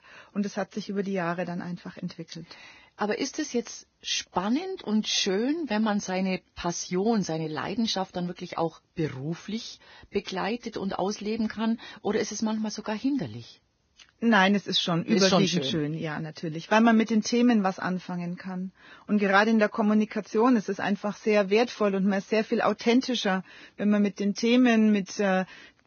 Und es hat sich über die Jahre dann einfach entwickelt. Aber ist es jetzt spannend und schön, wenn man seine Passion, seine Leidenschaft dann wirklich auch beruflich begleitet und ausleben kann? Oder ist es manchmal sogar hinderlich? Nein, es ist schon es überwiegend schon schön. schön, ja, natürlich. Weil man mit den Themen was anfangen kann. Und gerade in der Kommunikation ist es einfach sehr wertvoll und man ist sehr viel authentischer, wenn man mit den Themen, mit